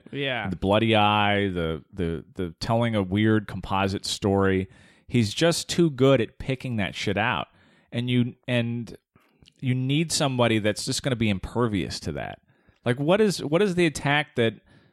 Yeah, the bloody eye, the the the telling a weird composite story. He's just too good at picking that shit out. And you and you need somebody that's just going to be impervious to that. Like, what is what is the attack that